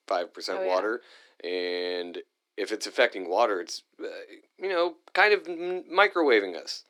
oh, water. Yeah. And if it's affecting water, it's, uh, you know, kind of microwaving us.